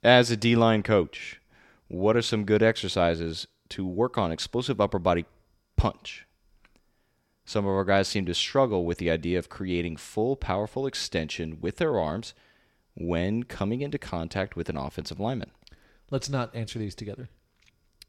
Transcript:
As a D line coach, what are some good exercises to work on explosive upper body punch? Some of our guys seem to struggle with the idea of creating full, powerful extension with their arms when coming into contact with an offensive lineman. Let's not answer these together.